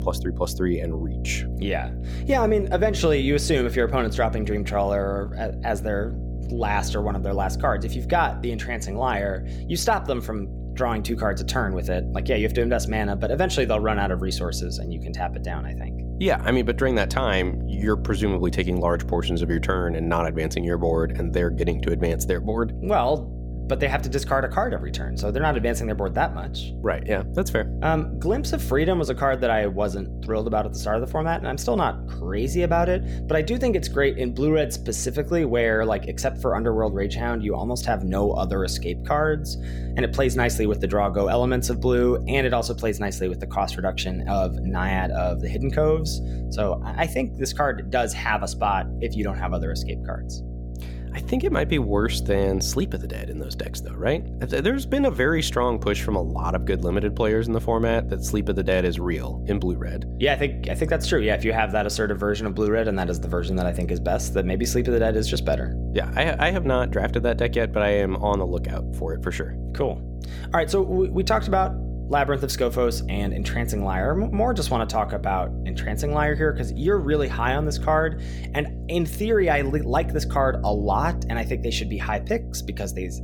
plus three plus three and reach. Yeah. Yeah. I mean, eventually you assume if your opponent's dropping Dream Trawler as their last or one of their last cards, if you've got the Entrancing Liar, you stop them from. Drawing two cards a turn with it. Like, yeah, you have to invest mana, but eventually they'll run out of resources and you can tap it down, I think. Yeah. I mean, but during that time, you're presumably taking large portions of your turn and not advancing your board, and they're getting to advance their board. Well, but they have to discard a card every turn so they're not advancing their board that much right yeah that's fair um, glimpse of freedom was a card that i wasn't thrilled about at the start of the format and i'm still not crazy about it but i do think it's great in blue-red specifically where like except for underworld ragehound you almost have no other escape cards and it plays nicely with the drago elements of blue and it also plays nicely with the cost reduction of naiad of the hidden coves so i think this card does have a spot if you don't have other escape cards I think it might be worse than Sleep of the Dead in those decks, though, right? There's been a very strong push from a lot of good limited players in the format that Sleep of the Dead is real in blue red. Yeah, I think I think that's true. Yeah, if you have that assertive version of blue red, and that is the version that I think is best, that maybe Sleep of the Dead is just better. Yeah, I, I have not drafted that deck yet, but I am on the lookout for it for sure. Cool. All right, so we, we talked about. Labyrinth of Skophos and Entrancing Liar. More just want to talk about Entrancing Liar here because you're really high on this card. And in theory, I li- like this card a lot and I think they should be high picks because these-,